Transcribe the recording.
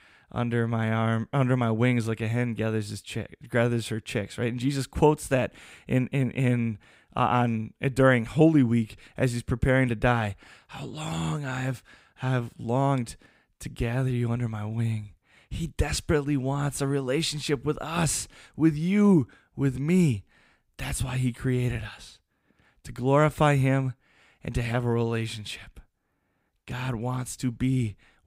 under my arm, under my wings like a hen gathers his chick, gathers her chicks, right? And Jesus quotes that in in in uh, on, during Holy Week, as he's preparing to die, how long I have longed to gather you under my wing. He desperately wants a relationship with us, with you, with me. That's why he created us to glorify him and to have a relationship. God wants to be